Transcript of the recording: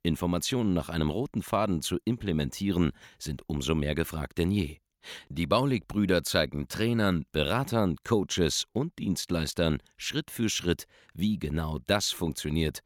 Informationen nach einem roten Faden zu implementieren, sind umso mehr gefragt denn je. Die baulig Brüder zeigen Trainern, Beratern, Coaches und Dienstleistern Schritt für Schritt, wie genau das funktioniert